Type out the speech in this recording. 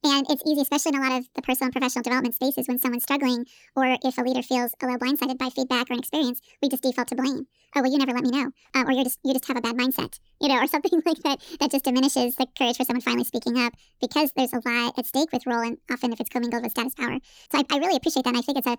and it's easy especially in a lot of the personal and professional development spaces when someone's struggling or if a leader feels a little blindsided by feedback or an experience we just default to blame oh well you never let me know um, or you're just you just have a bad mindset you know or something like that that just diminishes the courage for someone finally speaking up because there's a lot at stake with role and often if it's commingled with status power. So I, I really appreciate that and I think it's a